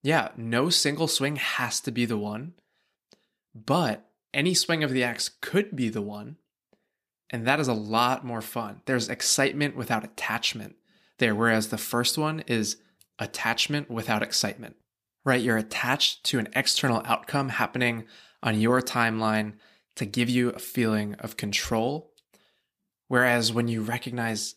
Yeah, no single swing has to be the one, but any swing of the axe could be the one. And that is a lot more fun. There's excitement without attachment there. Whereas the first one is attachment without excitement, right? You're attached to an external outcome happening on your timeline to give you a feeling of control. Whereas when you recognize